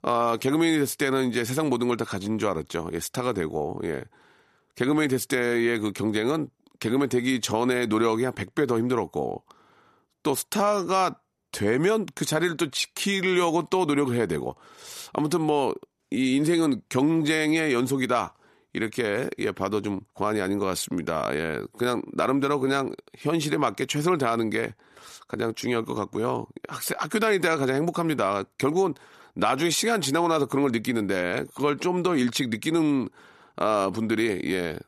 아, 개그맨이 됐을 때는 이제 세상 모든 걸다 가진 줄 알았죠. 예, 스타가 되고, 예. 개그맨이 됐을 때의 그 경쟁은 개그맨 되기 전에 노력이 한 100배 더 힘들었고, 또 스타가 되면 그 자리를 또 지키려고 또 노력을 해야 되고. 아무튼 뭐, 이 인생은 경쟁의 연속이다. 이렇게 예 봐도 좀 고한이 아닌 것 같습니다. 예 그냥 나름대로 그냥 현실에 맞게 최선을 다하는 게 가장 중요할 것 같고요. 학생, 학교 다닐 때가 가장 행복합니다. 결국은 나중에 시간 지나고 나서 그런 걸 느끼는데 그걸 좀더 일찍 느끼는 아, 분들이